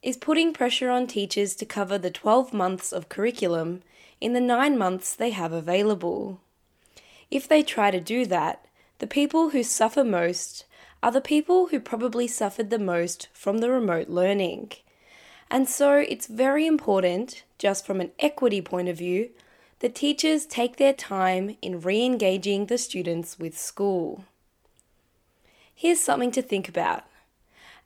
is putting pressure on teachers to cover the 12 months of curriculum in the 9 months they have available. If they try to do that, the people who suffer most are the people who probably suffered the most from the remote learning. And so it's very important, just from an equity point of view, that teachers take their time in re engaging the students with school. Here's something to think about.